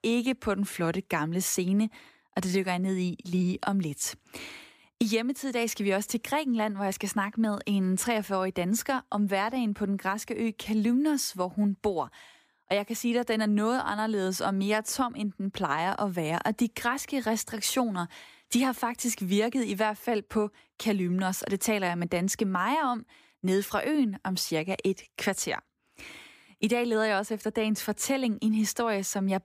ikke på den flotte gamle scene. Og det dykker jeg ned i lige om lidt. I hjemmetid i dag skal vi også til Grækenland, hvor jeg skal snakke med en 43-årig dansker om hverdagen på den græske ø Kalymnos, hvor hun bor. Og jeg kan sige at den er noget anderledes og mere tom, end den plejer at være. Og de græske restriktioner, de har faktisk virket i hvert fald på Kalymnos. Og det taler jeg med danske Maja om, nede fra øen om cirka et kvarter. I dag leder jeg også efter dagens fortælling en historie, som jeg